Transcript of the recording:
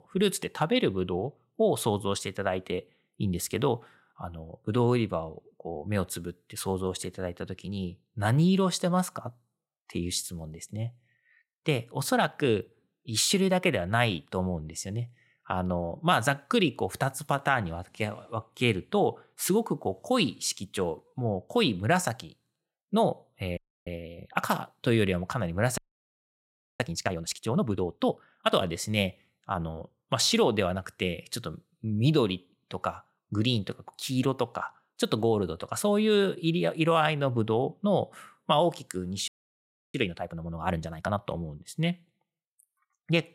、フルーツで食べるブドウを想像していただいていいんですけど、あの、ブドウ萄売り場を目をつぶって想像していただいたときに何色してますかっていう質問ですね。で、おそらく一種類だけではないと思うんですよね。あの、ま、ざっくりこう二つパターンに分け、分けるとすごくこう濃い色調、もう濃い紫の赤というよりはもうかなり紫に近いような色調のブドウとあとはですね、あの、ま、白ではなくてちょっと緑とかグリーンとか黄色とかちょっとゴールドとかそういう色合いのブドウの、まあ、大きく2種類のタイプのものがあるんじゃないかなと思うんですね。で